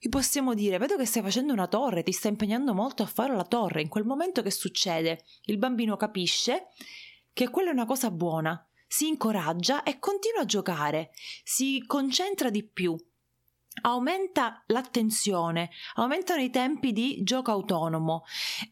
Possiamo dire "vedo che stai facendo una torre, ti stai impegnando molto a fare la torre", in quel momento che succede, il bambino capisce che quella è una cosa buona, si incoraggia e continua a giocare, si concentra di più aumenta l'attenzione, aumentano i tempi di gioco autonomo